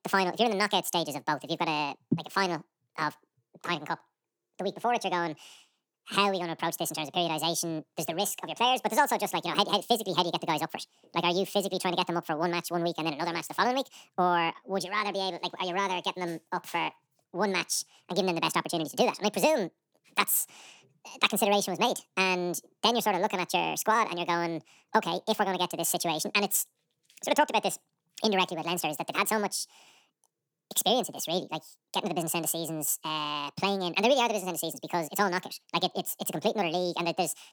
the final, if you're in the knockout stages of both, if you've got a like a final of the Heineken Cup the week before it, you're going, How are we going to approach this in terms of periodization? There's the risk of your players, but there's also just like, you know, how, how physically, how do you get the guys up for it? Like, are you physically trying to get them up for one match one week and then another match the following week? Or would you rather be able, like, are you rather getting them up for one match and giving them the best opportunity to do that? And I presume that's uh, that consideration was made. And then you're sort of looking at your squad and you're going, okay, if we're going to get to this situation, and it's sort of talked about this. Indirectly with Leinster is that they've had so much experience of this, really, like getting to the business end of seasons, uh, playing in, and they really are the business end of seasons because it's all knockout. Like it, it's it's a complete another league, and that there's